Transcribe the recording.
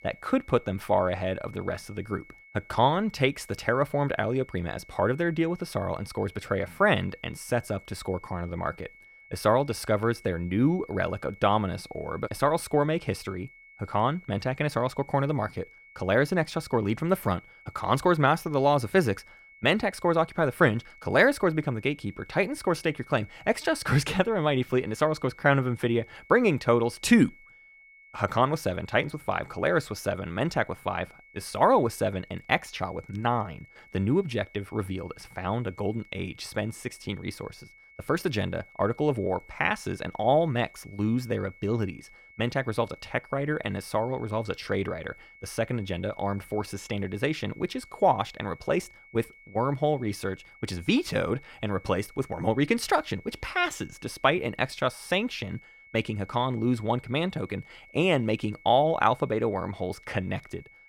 that could put them far ahead of the rest of the group. Hakan takes the terraformed Prima as part of their deal with Asarol and scores Betray a Friend and sets up to score corner of the market. Asarol discovers their new Relic of Dominus Orb. Asarol score make history. Hakon, Mentak, and Asarol score corner of the market. is an extra score lead from the front. Hakon scores Master of the Laws of Physics. Mentak scores Occupy the Fringe. Kalaris scores become the Gatekeeper. Titan scores Stake Your Claim. Extra scores Gather a Mighty Fleet and Asarol scores Crown of Amphidia, bringing totals to 2. Hakan was seven, Titans with five, Kalaris with seven, mentak with five, isaral with seven, and Excha with nine. The new objective revealed is found a golden age, spends sixteen resources. The first agenda, Article of War, passes and all mechs lose their abilities. Mentak resolves a tech writer, and isaral resolves a trade writer. The second agenda, Armed Forces Standardization, which is quashed and replaced with Wormhole Research, which is vetoed and replaced with Wormhole Reconstruction, which passes despite an extra sanction. Making Hakan lose one command token and making all Alpha Beta wormholes connected.